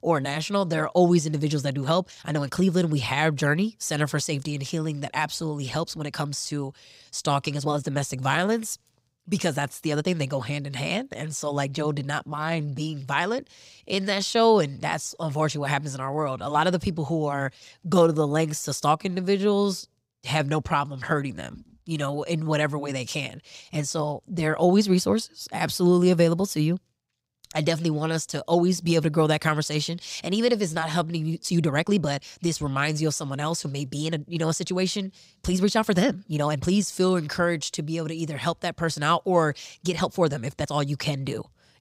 or national, there are always individuals that do help. I know in Cleveland, we have Journey Center for Safety and Healing that absolutely helps when it comes to stalking as well as domestic violence because that's the other thing they go hand in hand and so like Joe did not mind being violent in that show and that's unfortunately what happens in our world a lot of the people who are go to the lengths to stalk individuals have no problem hurting them you know in whatever way they can and so there are always resources absolutely available to you I definitely want us to always be able to grow that conversation, and even if it's not helping to you directly, but this reminds you of someone else who may be in a you know a situation. Please reach out for them, you know, and please feel encouraged to be able to either help that person out or get help for them if that's all you can do,